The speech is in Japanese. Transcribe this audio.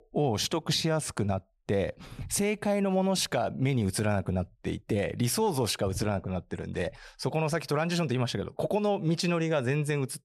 を取得しやすくなってで、正解のものしか目に映らなくなっていて、理想像しか映らなくなってるんで、そこのさっきトランジションって言いましたけど、ここの道のりが全然映っ